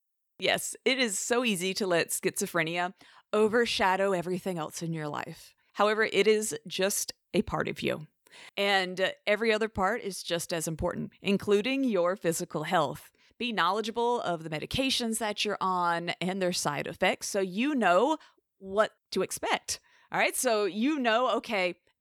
Yes, it is so easy to let schizophrenia overshadow everything else in your life. However, it is just A part of you. And uh, every other part is just as important, including your physical health. Be knowledgeable of the medications that you're on and their side effects so you know what to expect. All right, so you know, okay,